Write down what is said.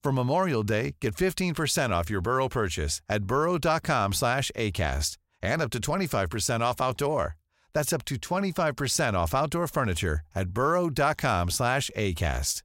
For Memorial Day, get 15% off your Burrow purchase at burrow.com slash ACAST. And up to 25% off outdoor. That's up to 25% off outdoor furniture at burrow.com/acast.